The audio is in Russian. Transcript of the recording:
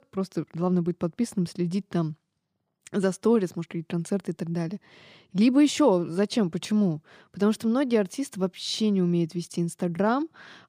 Просто главное быть подписанным, следить там за сторис, может, какие-то концерты и так далее. Либо еще зачем, почему? Потому что многие артисты вообще не умеют вести Инстаграм.